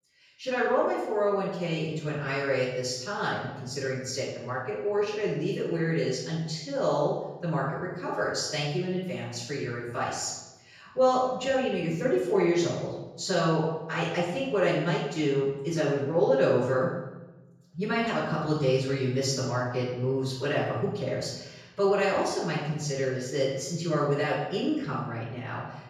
should I roll my 401k into an IRA at this time, considering the state of the market, or should I leave it where it is until the market recovers? Thank you in advance for your advice. Well, Joe, you know, you're 34 years old. So I, I think what I might do is I would roll it over. You might have a couple of days where you miss the market moves, whatever, who cares? But what I also might consider is that since you are without income right now,